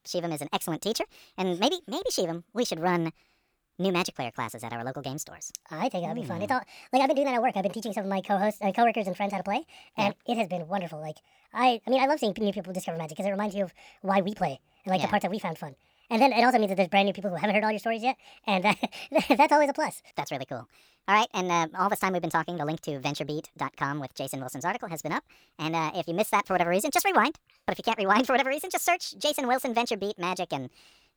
shivam is an excellent teacher and maybe maybe shivam we should run new magic player classes at our local game stores i think that'd be mm. fun it's all like i've been doing that at work i've been teaching some of my co-hosts and uh, co-workers and friends how to play and yeah. it has been wonderful like i i mean i love seeing new people discover magic because it reminds you of why we play and like yeah. the parts that we found fun and then it also means that there's brand new people who haven't heard all your stories yet and that, that's always a plus that's really cool all right and uh, all this time we've been talking the link to venturebeat.com with jason wilson's article has been up and uh, if you missed that for whatever reason just rewind but if you can't rewind for whatever reason just search jason wilson venturebeat magic and